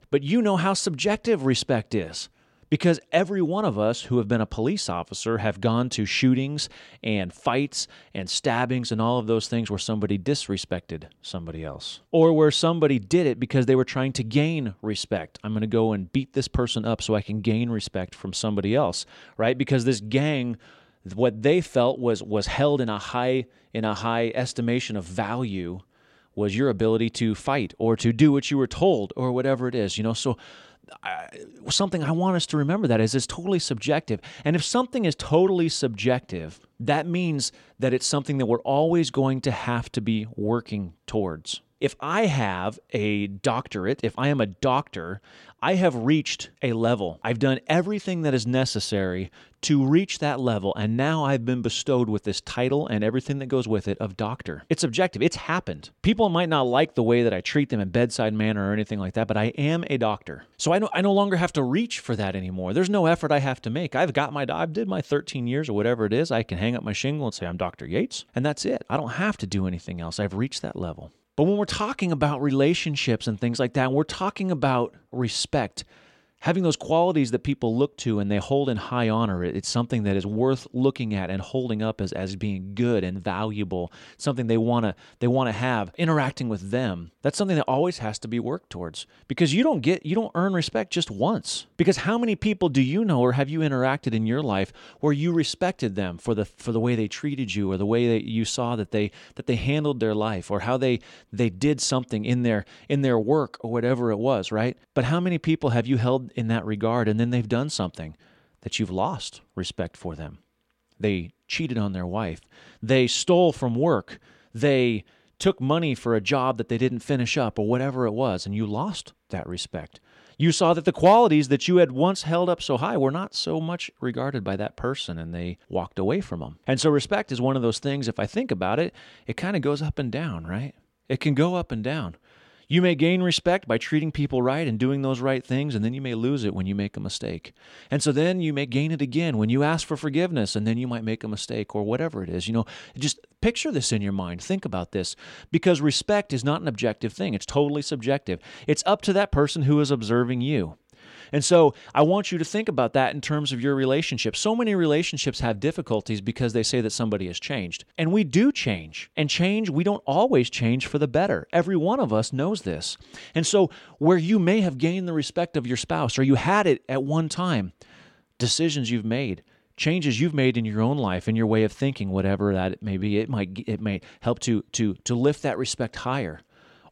But you know how subjective respect is. Because every one of us who have been a police officer have gone to shootings and fights and stabbings and all of those things where somebody disrespected somebody else. Or where somebody did it because they were trying to gain respect. I'm gonna go and beat this person up so I can gain respect from somebody else, right? Because this gang, what they felt was was held in a high, in a high estimation of value was your ability to fight or to do what you were told or whatever it is, you know. So I, something I want us to remember that is it's totally subjective. And if something is totally subjective, that means that it's something that we're always going to have to be working towards if i have a doctorate, if i am a doctor, i have reached a level. i've done everything that is necessary to reach that level, and now i've been bestowed with this title and everything that goes with it of doctor. it's objective. it's happened. people might not like the way that i treat them in bedside manner or anything like that, but i am a doctor. so i no, I no longer have to reach for that anymore. there's no effort i have to make. i've got my. i did my 13 years or whatever it is. i can hang up my shingle and say i'm dr. yates. and that's it. i don't have to do anything else. i've reached that level. But when we're talking about relationships and things like that, we're talking about respect. Having those qualities that people look to and they hold in high honor, it's something that is worth looking at and holding up as, as being good and valuable, something they wanna they wanna have, interacting with them. That's something that always has to be worked towards. Because you don't get you don't earn respect just once. Because how many people do you know or have you interacted in your life where you respected them for the for the way they treated you or the way that you saw that they that they handled their life or how they they did something in their in their work or whatever it was, right? But how many people have you held in that regard and then they've done something that you've lost respect for them they cheated on their wife they stole from work they took money for a job that they didn't finish up or whatever it was and you lost that respect you saw that the qualities that you had once held up so high were not so much regarded by that person and they walked away from them and so respect is one of those things if i think about it it kind of goes up and down right it can go up and down you may gain respect by treating people right and doing those right things and then you may lose it when you make a mistake. And so then you may gain it again when you ask for forgiveness and then you might make a mistake or whatever it is. You know, just picture this in your mind. Think about this because respect is not an objective thing. It's totally subjective. It's up to that person who is observing you. And so, I want you to think about that in terms of your relationship. So many relationships have difficulties because they say that somebody has changed. And we do change. And change, we don't always change for the better. Every one of us knows this. And so, where you may have gained the respect of your spouse or you had it at one time, decisions you've made, changes you've made in your own life, in your way of thinking, whatever that it may be, it, might, it may help to, to, to lift that respect higher